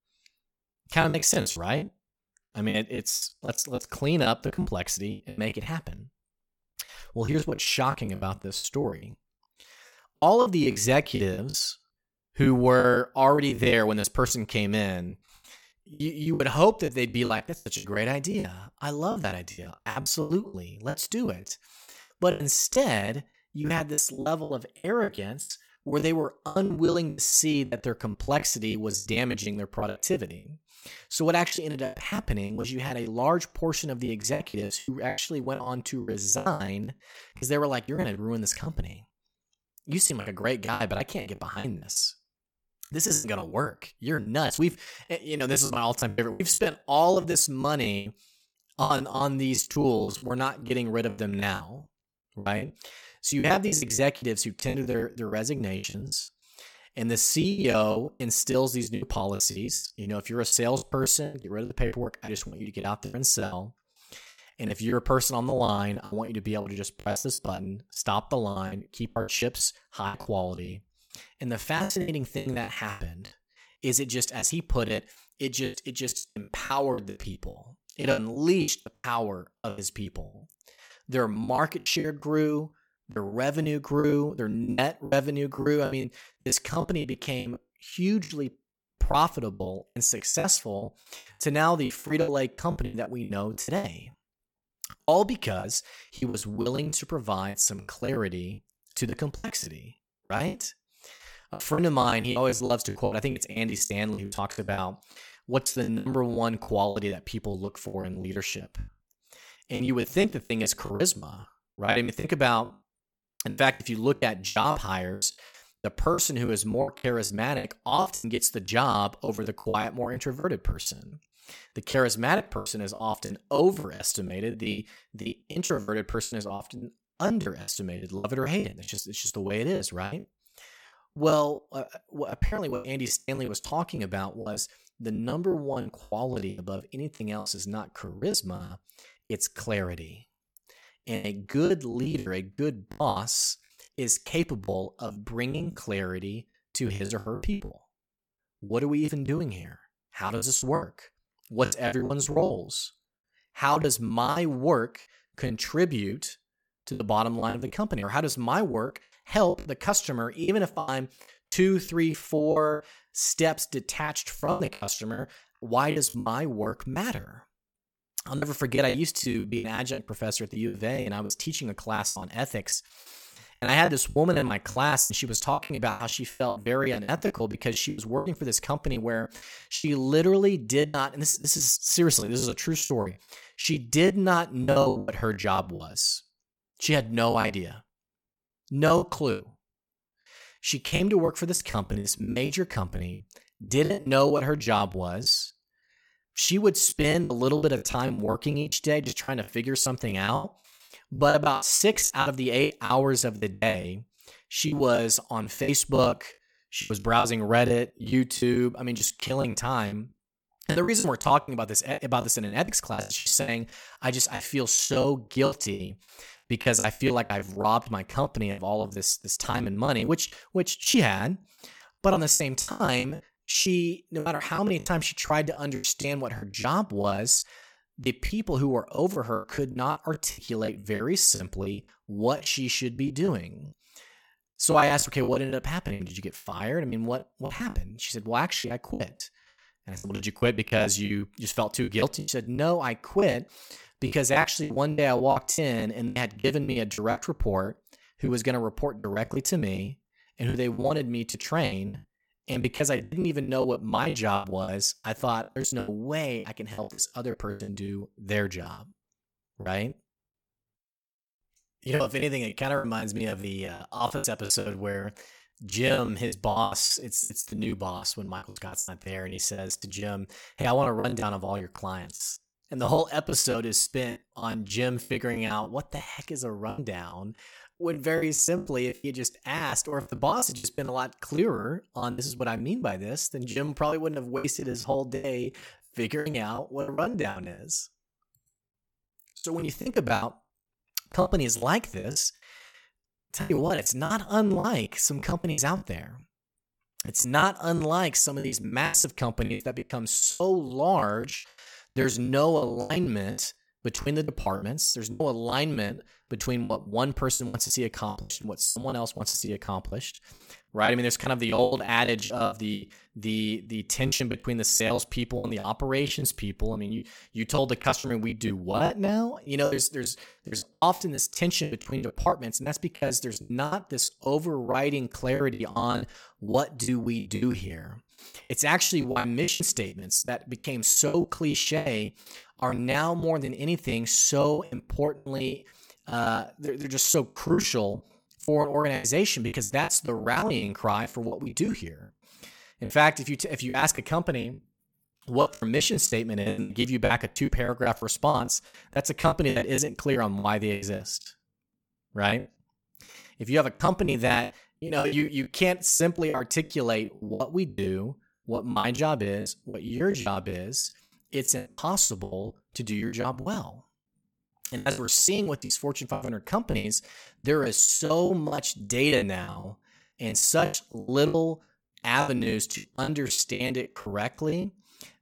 Kinda makes sense, right? I mean it, it's let's let's clean up the complexity and make it happen. Well, here's what's shocking about this story. All of the executives who were already there when this person came in, you, you would hope that they'd be like, That's such a great idea. I love that idea. Absolutely. Let's do it. But instead, you had this level of arrogance where they were unwilling to see that their complexity was damaging their productivity. So, what actually ended up happening was you had a large portion of the executives who actually went on to resign because they were like, You're going to ruin this company you seem like a great guy but i can't get behind this this isn't going to work you're nuts we've you know this is my all-time favorite we've spent all of this money on on these tools we're not getting rid of them now right so you have these executives who tender their their resignations and the ceo instills these new policies you know if you're a salesperson get rid of the paperwork i just want you to get out there and sell and if you're a person on the line, I want you to be able to just press this button, stop the line, keep our chips high quality. And the fascinating thing that happened is it just, as he put it, it just, it just empowered the people. It unleashed the power of his people. Their market share grew, their revenue grew, their net revenue grew. I mean, this company became hugely profitable and successful to now the Frito-Lay company that we know today. All because he was willing to provide some clarity to the complexity, right? A friend of mine, he always loves to quote, I think it's Andy Stanley, who talks about what's the number one quality that people look for in leadership. And you would think the thing is charisma, right? I mean, think about, in fact, if you look at job hires, the person who is more charismatic often gets the job over the quiet, more introverted person. The charismatic person is often overestimated the The introverted person is often underestimated, love it or hate it it's just it's just the way it is right well uh, apparently, what Andy Stanley was talking about was the number one quality above anything else is not charisma it's clarity and a good leader, a good boss is capable of bringing clarity to his or her people. What are we even doing here? How does this work? What's everyone's roles? How does my work contribute to the bottom line of the company? Or how does my work help the customer, even if I'm two, three, four steps detached from the customer? Why does my work matter? I'll never forget I used to be an adjunct professor at the U of A and I was teaching a class on ethics, and I had this woman in my class, and she was talking about how she felt very unethical because she was working for this company where she literally did not and this this is seriously, this is a true story. she did not know what her job was. She had no idea, no clue. She came to work for this company, this major company, didn't know what her job was she would spend a little bit of time working each day just trying to figure something out but about 6 out of the 8 hours of the day she was on Facebook she was browsing Reddit YouTube I mean just killing time and the reason we're talking about this about this in an ethics class is she's saying I just I feel so guilty because I feel like I've robbed my company of all of this this time and money which which she had but on the same time she no matter how many times she tried to understand what her job was the people who were over her could not articulate very simply what she should be doing so i asked okay what ended up happening did you get fired i mean what what happened she said well actually i quit and i said well did you quit because you just felt too guilty and she said no i quit because actually one day i walked in and they had given me a direct report who was going to report directly to me and who they wanted me to train and because i didn't even know what my job was i thought there's no way i can help this other person do their job right you know if anything it kind of reminds me of the uh, office episode where jim his boss it's it's the new boss when michael scott's not there and he says to jim hey i want a rundown of all your clients and the whole episode is spent on Jim figuring out what the heck is a rundown. When very simply, if he had just asked, or if the boss had just been a lot clearer on this is what I mean by this, then Jim probably wouldn't have wasted his whole day figuring out what a rundown is. So, when you think about companies like this, I'll tell you what, it's not unlike some companies out there. It's not unlike some of these massive companies that become so large. There's no alignment between the departments. There's no alignment between what one person wants to see accomplished and what someone else wants to see accomplished. Right I mean there's kind of the old adage of the the the tension between the sales people and the operations people I mean you you told the customer we do what now you know there's there's there's often this tension between departments and that's because there's not this overriding clarity on what do we do here it's actually why mission statements that became so cliché are now more than anything so importantly uh, they're they're just so crucial for an organization because that's the rallying cry for what we do here. In fact, if you t- if you ask a company what their mission statement is and they give you back a two paragraph response, that's a company that isn't clear on why they exist. Right? If you have a company that, you know, you, you can't simply articulate what we do, what my job is, what your job is, it's impossible to do your job well. And as we're seeing with these Fortune 500 companies, there is so much data now and such little avenues to understand it correctly